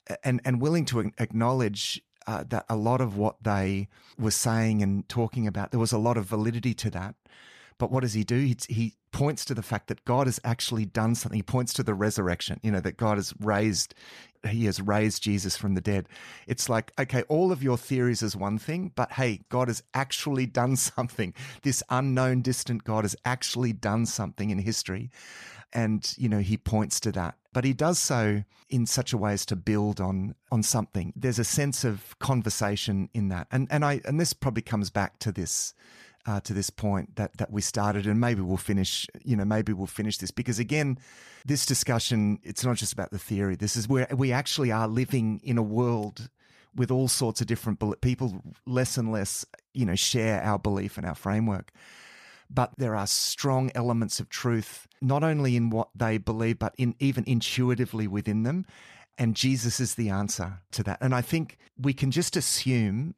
and and willing to acknowledge uh, that a lot of what they were saying and talking about there was a lot of validity to that but what does he do he, he points to the fact that god has actually done something he points to the resurrection you know that god has raised he has raised jesus from the dead it's like okay all of your theories is one thing but hey god has actually done something this unknown distant god has actually done something in history and you know he points to that but he does so in such a way as to build on on something there's a sense of conversation in that and and i and this probably comes back to this uh, to this point that that we started, and maybe we'll finish. You know, maybe we'll finish this because again, this discussion—it's not just about the theory. This is where we actually are living in a world with all sorts of different be- people. Less and less, you know, share our belief and our framework. But there are strong elements of truth not only in what they believe, but in even intuitively within them. And Jesus is the answer to that. And I think we can just assume